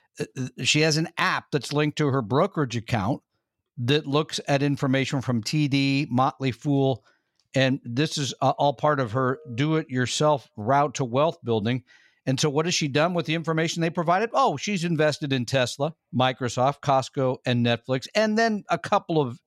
she has an app that's linked to her brokerage account that looks at information from TD, Motley Fool, and this is all part of her do it yourself route to wealth building. And so, what has she done with the information they provided? Oh, she's invested in Tesla, Microsoft, Costco, and Netflix, and then a couple of